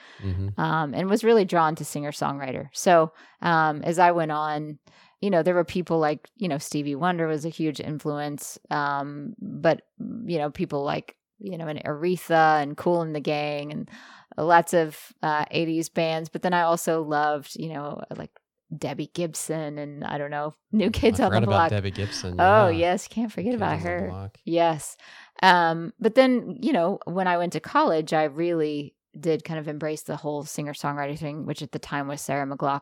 um, and was really drawn to singer songwriter so um, as i went on you know there were people like you know stevie wonder was a huge influence um, but you know people like you know an aretha and cool and the gang and lots of uh, 80s bands but then i also loved you know like Debbie Gibson and I don't know new kids I on the block. About Debbie Gibson. Oh yeah. yes, can't forget kids about her. Yes, Um, but then you know when I went to college, I really did kind of embrace the whole singer songwriting thing, which at the time was Sarah